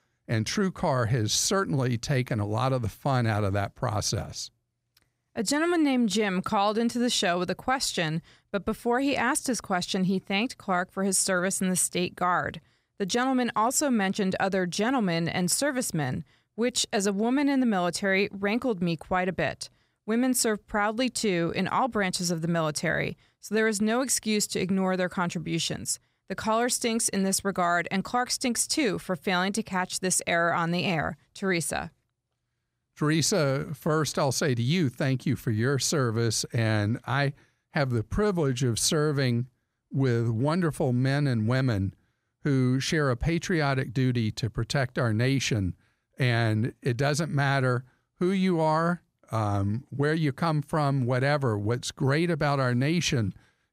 And True car has certainly taken a lot of the fun out of that process. A gentleman named Jim called into the show with a question, but before he asked his question, he thanked Clark for his service in the State Guard the gentleman also mentioned other gentlemen and servicemen which as a woman in the military rankled me quite a bit women serve proudly too in all branches of the military so there is no excuse to ignore their contributions the caller stinks in this regard and clark stinks too for failing to catch this error on the air teresa teresa first i'll say to you thank you for your service and i have the privilege of serving with wonderful men and women. Who share a patriotic duty to protect our nation. And it doesn't matter who you are, um, where you come from, whatever, what's great about our nation